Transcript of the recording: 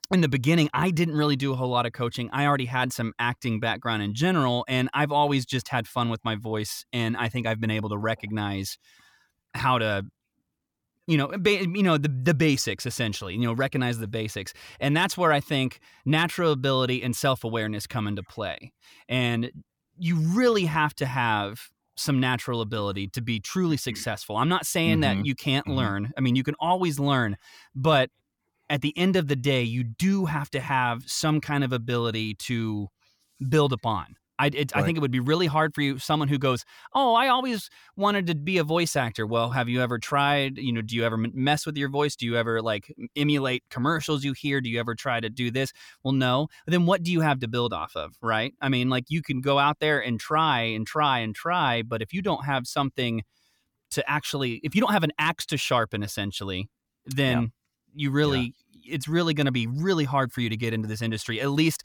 in the beginning, I didn't really do a whole lot of coaching. I already had some acting background in general, and I've always just had fun with my voice. And I think I've been able to recognize how to, you know, ba- you know the the basics essentially. You know, recognize the basics, and that's where I think natural ability and self awareness come into play. And you really have to have. Some natural ability to be truly successful. I'm not saying mm-hmm. that you can't mm-hmm. learn. I mean, you can always learn, but at the end of the day, you do have to have some kind of ability to build upon. Right. i think it would be really hard for you someone who goes oh i always wanted to be a voice actor well have you ever tried you know do you ever m- mess with your voice do you ever like emulate commercials you hear do you ever try to do this well no but then what do you have to build off of right i mean like you can go out there and try and try and try but if you don't have something to actually if you don't have an axe to sharpen essentially then yeah. you really yeah. it's really going to be really hard for you to get into this industry at least